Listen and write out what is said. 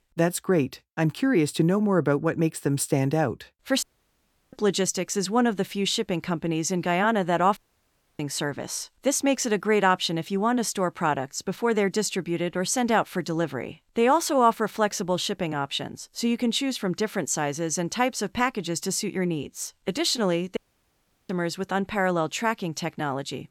That's great. I'm curious to know more about what makes them stand out. For starters, Zip Logistics is one of the few shipping companies in Guyana that offer warehousing service. This makes it a great option if you want to store products before they're distributed or sent out for delivery. They also offer flexible shipping options, so you can choose from different sizes and types of packages to suit your needs. Additionally, they customers with unparalleled tracking technology,